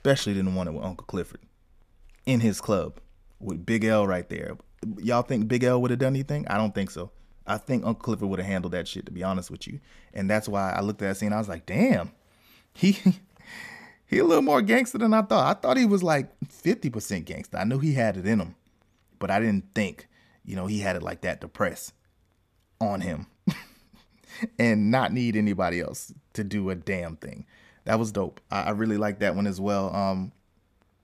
didn't want it with Uncle Clifford, in his club, with Big L right there. Y'all think Big L would have done anything? I don't think so. I think Uncle Clifford would have handled that shit. To be honest with you, and that's why I looked at that scene. I was like, damn, he—he he a little more gangster than I thought. I thought he was like fifty percent gangster. I knew he had it in him, but I didn't think, you know, he had it like that to press on him and not need anybody else to do a damn thing that was dope i really like that one as well Um,